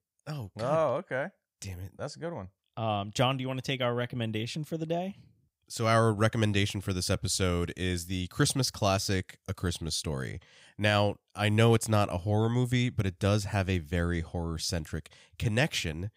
Oh. God. Oh, okay. Damn it, that's a good one. Um, John, do you want to take our recommendation for the day? So our recommendation for this episode is the Christmas classic A Christmas Story. Now, I know it's not a horror movie, but it does have a very horror-centric connection